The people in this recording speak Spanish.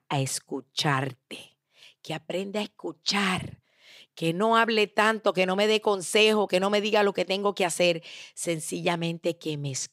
a escucharte, que aprenda a escuchar, que no hable tanto, que no me dé consejo, que no me diga lo que tengo que hacer. Sencillamente que me